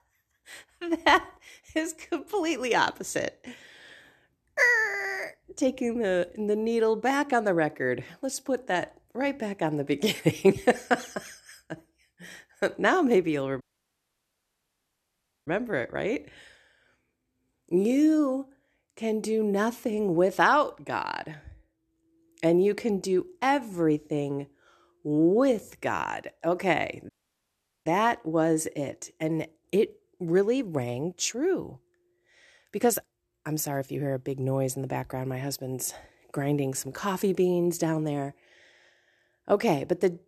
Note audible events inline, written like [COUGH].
that is completely opposite. Taking the the needle back on the record, let's put that right back on the beginning [LAUGHS] now maybe you'll remember it right? You can do nothing without God and you can do everything with God, okay, that was it, and it really rang true because I'm sorry if you hear a big noise in the background, my husband's grinding some coffee beans down there. Okay, but the